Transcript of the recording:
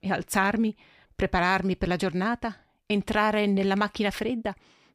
è alzarmi, prepararmi per la giornata, entrare nella macchina fredda,